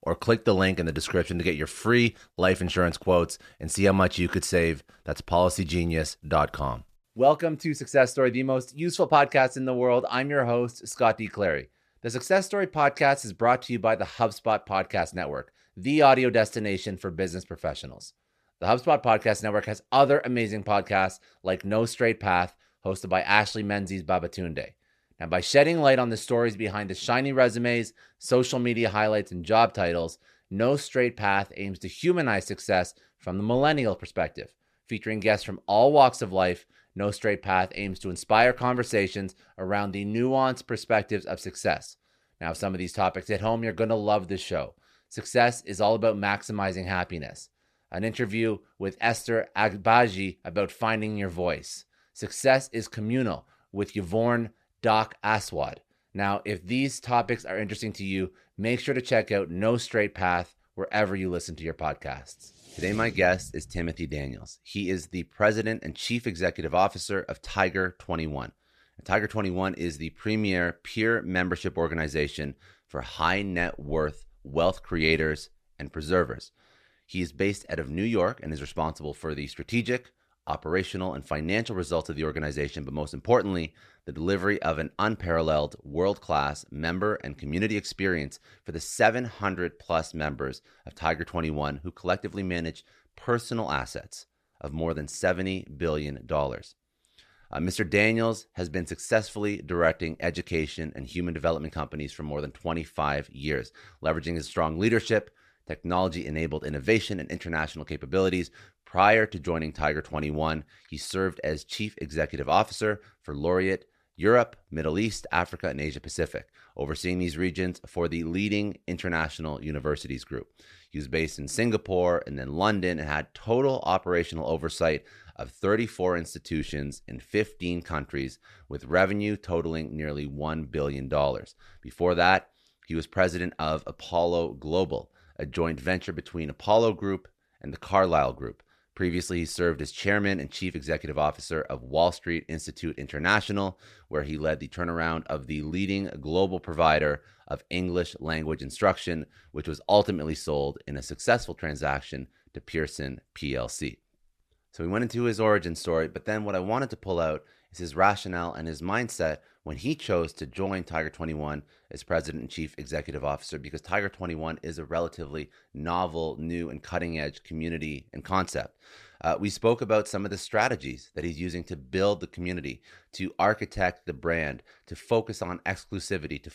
or click the link in the description to get your free life insurance quotes and see how much you could save. That's policygenius.com. Welcome to Success Story, the most useful podcast in the world. I'm your host, Scott D. Clary. The Success Story podcast is brought to you by the HubSpot Podcast Network, the audio destination for business professionals. The HubSpot Podcast Network has other amazing podcasts like No Straight Path, hosted by Ashley Menzies Babatunde. Now, by shedding light on the stories behind the shiny resumes, social media highlights, and job titles, No Straight Path aims to humanize success from the millennial perspective, featuring guests from all walks of life. No Straight Path aims to inspire conversations around the nuanced perspectives of success. Now, some of these topics at home, you're going to love this show. Success is all about maximizing happiness. An interview with Esther Agbaji about finding your voice. Success is communal with Yvonne Doc Aswad. Now, if these topics are interesting to you, make sure to check out No Straight Path wherever you listen to your podcasts. Today, my guest is Timothy Daniels. He is the president and chief executive officer of Tiger 21. And Tiger 21 is the premier peer membership organization for high net worth wealth creators and preservers. He is based out of New York and is responsible for the strategic. Operational and financial results of the organization, but most importantly, the delivery of an unparalleled world class member and community experience for the 700 plus members of Tiger 21, who collectively manage personal assets of more than $70 billion. Uh, Mr. Daniels has been successfully directing education and human development companies for more than 25 years, leveraging his strong leadership, technology enabled innovation, and international capabilities. Prior to joining Tiger 21, he served as chief executive officer for Laureate Europe, Middle East, Africa, and Asia Pacific, overseeing these regions for the leading international universities group. He was based in Singapore and then London and had total operational oversight of 34 institutions in 15 countries with revenue totaling nearly $1 billion. Before that, he was president of Apollo Global, a joint venture between Apollo Group and the Carlyle Group. Previously, he served as chairman and chief executive officer of Wall Street Institute International, where he led the turnaround of the leading global provider of English language instruction, which was ultimately sold in a successful transaction to Pearson plc. So we went into his origin story, but then what I wanted to pull out. Is his rationale and his mindset when he chose to join tiger21 as president and chief executive officer because tiger21 is a relatively novel new and cutting-edge community and concept uh, we spoke about some of the strategies that he's using to build the community to architect the brand to focus on exclusivity to